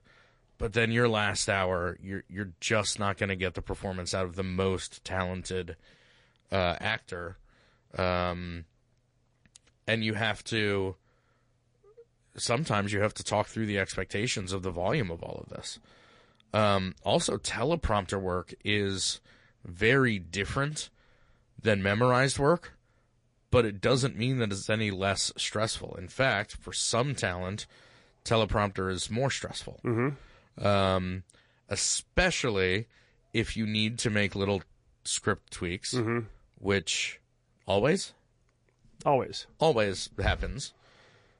But then, your last hour, you're, you're just not going to get the performance out of the most talented uh, actor. Um, and you have to, sometimes you have to talk through the expectations of the volume of all of this. Um, also, teleprompter work is very different than memorized work, but it doesn't mean that it's any less stressful. In fact, for some talent, teleprompter is more stressful, mm-hmm. um, especially if you need to make little script tweaks, mm-hmm. which always, always, always happens.